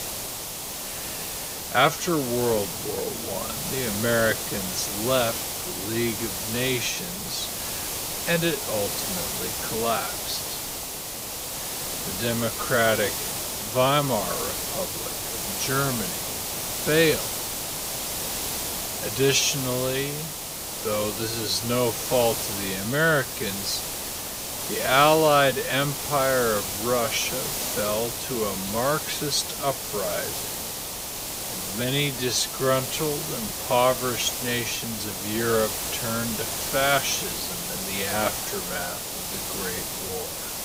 After World War I, the Americans left the League of Nations and it ultimately collapsed. The democratic Weimar Republic of Germany failed. Additionally, though this is no fault of the Americans, the Allied Empire of Russia fell to a Marxist uprising, and many disgruntled, impoverished nations of Europe turned to fascism in the aftermath of the Great War.